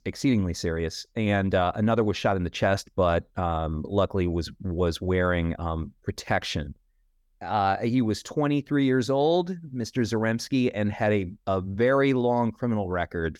exceedingly serious. And uh, another was shot in the chest, but um, luckily was was wearing um, protection. Uh, he was 23 years old, Mr. Zaremski, and had a a very long criminal record